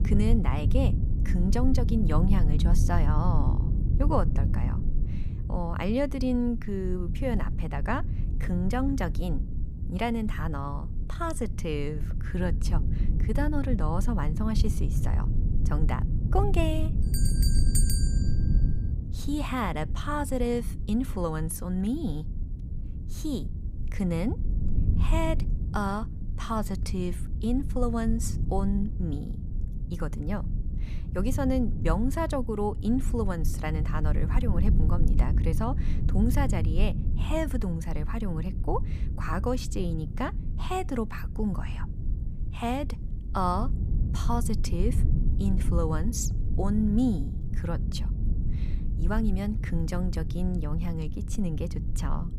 그는 나에게 긍정적인 영향을 줬어요. 요거 어떨까요? 어~ 알려드린 그 표현 앞에다가 긍정적인이라는 단어. positive 그렇죠. 그 단어를 넣어서 완성하실 수 있어요. 정답. 공개. He had a positive influence on me. He 그는 had a positive influence on me. 이거든요. 여기서는 명사적으로 influence라는 단어를 활용을 해본 겁니다. 그래서 동사 자리에 have 동사를 활용을 했고 과거 시제이니까 had로 바꾼 거예요. had a positive Influence on me 그렇죠. 이왕이면 긍정적인 영향을 끼치는 게 좋죠.